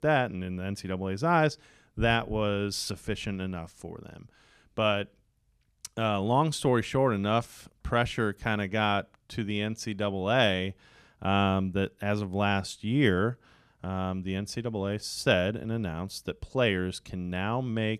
that. And in the NCAA's eyes, that was sufficient enough for them. But uh, long story short, enough pressure kind of got to the NCAA um, that as of last year, um, the NCAA said and announced that players can now